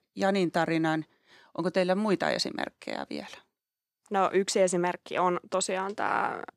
Janin tarinan. Onko teillä muita esimerkkejä vielä? No yksi esimerkki on tosiaan tämä